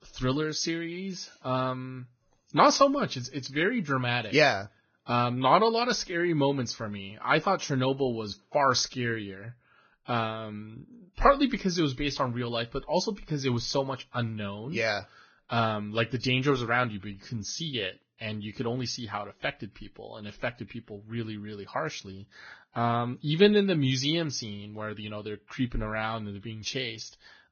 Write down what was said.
thriller series. Um, not so much. It's it's very dramatic. Yeah. Um, not a lot of scary moments for me. I thought Chernobyl was far scarier, um, partly because it was based on real life, but also because it was so much unknown. Yeah. Um, like the danger was around you, but you couldn't see it. And you could only see how it affected people, and affected people really, really harshly. Um, even in the museum scene, where you know they're creeping around and they're being chased,